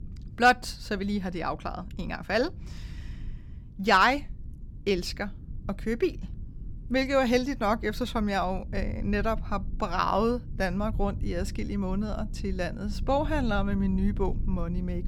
Blot, så vi lige har det afklaret en gang for alle. Jeg elsker at køre bil. Hvilket var heldigt nok, eftersom jeg jo øh, netop har braget Danmark rundt i adskillige måneder til landets boghandlere med min nye bog Money